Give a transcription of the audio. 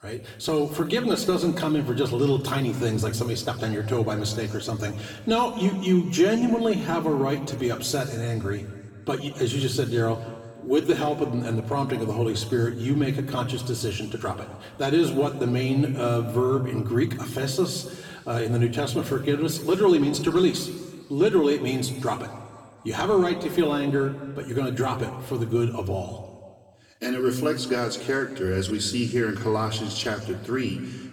So, forgiveness doesn't come in for just little tiny things like somebody stepped on your toe by mistake or something. No, you, you genuinely have a right to be upset and angry. But you, as you just said, Daryl, with the help of, and the prompting of the Holy Spirit, you make a conscious decision to drop it. That is what the main uh, verb in Greek, ephesus, uh, in the New Testament, forgiveness literally means to release. Literally, it means drop it. You have a right to feel anger, but you're going to drop it for the good of all. And it reflects God's character, as we see here in Colossians chapter three